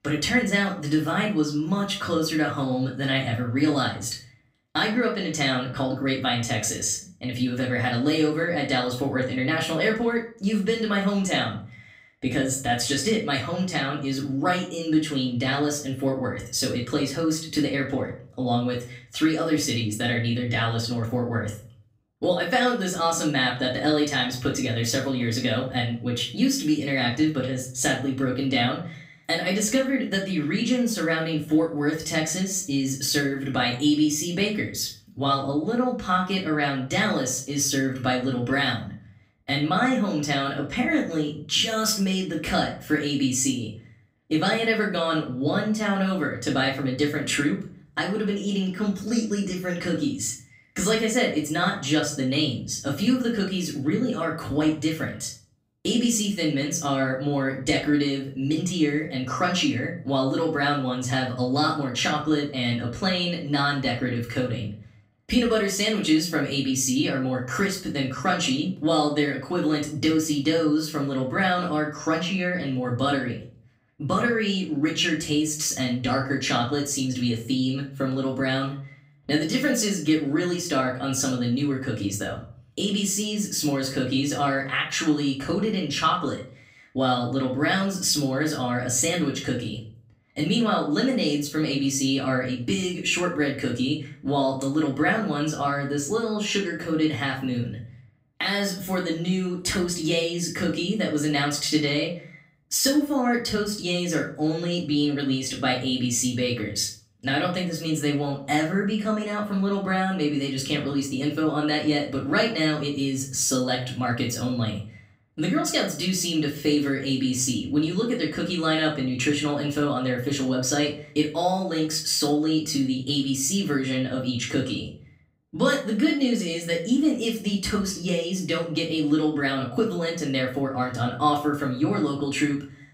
But it turns out the divide was much closer to home than I ever realized. I grew up in a town called Grapevine, Texas, and if you have ever had a layover at Dallas Fort Worth International Airport, you've been to my hometown. Because that's just it. My hometown is right in between Dallas and Fort Worth, so it plays host to the airport, along with three other cities that are neither Dallas nor Fort Worth. Well, I found this awesome map that the LA Times put together several years ago, and which used to be interactive but has sadly broken down. And I discovered that the region surrounding Fort Worth, Texas, is served by ABC Bakers, while a little pocket around Dallas is served by Little Brown. And my hometown apparently just made the cut for ABC. If I had ever gone one town over to buy from a different troupe, I would have been eating completely different cookies. Because, like I said, it's not just the names, a few of the cookies really are quite different. ABC Thin Mints are more decorative, mintier, and crunchier, while Little Brown ones have a lot more chocolate and a plain, non decorative coating. Peanut butter sandwiches from ABC are more crisp than crunchy, while their equivalent dosy doughs from Little Brown are crunchier and more buttery. Buttery, richer tastes and darker chocolate seems to be a theme from Little Brown. Now, the differences get really stark on some of the newer cookies, though. ABC's s'mores cookies are actually coated in chocolate, while Little Brown's s'mores are a sandwich cookie. And meanwhile, lemonades from ABC are a big shortbread cookie, while the Little Brown ones are this little sugar coated half moon. As for the new Toast Yays cookie that was announced today, so far, Toast Yays are only being released by ABC Bakers. Now I don't think this means they won't ever be coming out from Little Brown, maybe they just can't release the info on that yet, but right now it is select markets only. The Girl Scouts do seem to favor ABC. When you look at their cookie lineup and nutritional info on their official website, it all links solely to the ABC version of each cookie. But the good news is that even if the Toast Yays don't get a Little Brown equivalent and therefore aren't on offer from your local troop...